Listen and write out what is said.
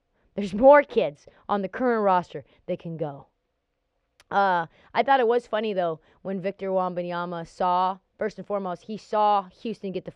there's more kids on the current roster that can go. Uh, i thought it was funny though when victor wambayama saw first and foremost he saw houston get the